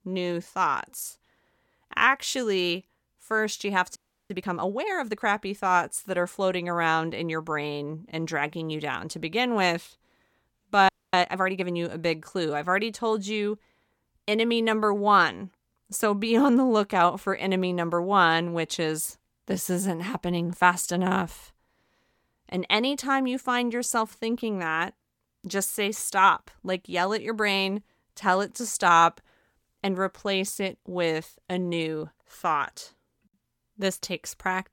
new thoughts. Actually, first, you have to become aware of the crappy thoughts that are floating around in your brain and dragging you down to begin with. But I've already given you a big clue. I've already told you enemy number one. So be on the lookout for enemy number one, which is this isn't happening fast enough. And anytime you find yourself thinking that, just say stop, like yell at your brain, tell it to stop, and replace it with a new thought. This takes